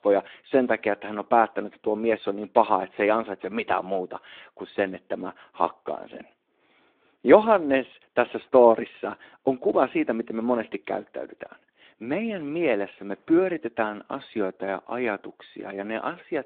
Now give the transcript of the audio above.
sen takia, että hän on päättänyt, että tuo mies on niin paha, että se ei ansaitse mitään muuta kuin sen, että mä hakkaan sen. Johannes tässä storissa on kuva siitä, miten me monesti käyttäydytään. Meidän mielessä me pyöritetään asioita ja ajatuksia ja ne